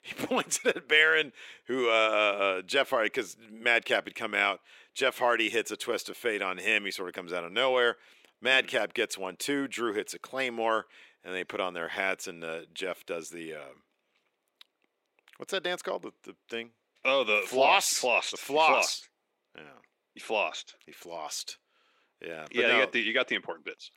He points it at Baron, who, uh, uh, Jeff Hardy, because Madcap had come out. Jeff Hardy hits a twist of fate on him. He sort of comes out of nowhere. Madcap gets one too. Drew hits a claymore, and they put on their hats, and uh, Jeff does the uh, what's that dance called? the, The thing? Oh, the floss, floss, flossed. the floss. He yeah, he flossed. He flossed. Yeah, but yeah. Now, you, got the, you got the, important bits.